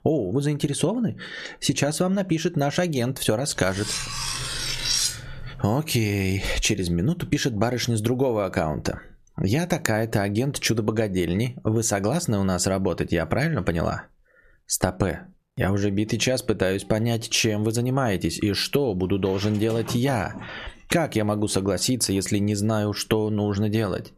О, вы заинтересованы? Сейчас вам напишет наш агент, все расскажет. Окей. Через минуту пишет барышня с другого аккаунта. Я такая-то агент чудо-богадельни. Вы согласны у нас работать? Я правильно поняла? Стопэ. Я уже битый час пытаюсь понять, чем вы занимаетесь и что буду должен делать я. Как я могу согласиться, если не знаю, что нужно